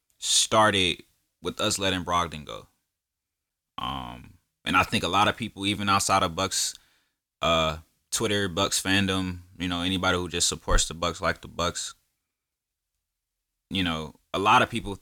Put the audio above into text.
started with us letting brogden go Um, and i think a lot of people even outside of bucks uh, twitter bucks fandom you know anybody who just supports the bucks like the bucks you know a lot of people